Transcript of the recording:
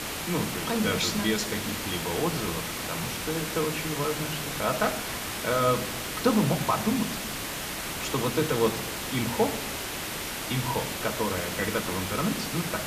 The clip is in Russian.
Ну, то есть Конечно. даже без каких-либо отзывов, потому что это очень важная штука. А так, э, кто бы мог подумать, что вот это вот имхо, имхо, которая когда-то в интернете, ну, так,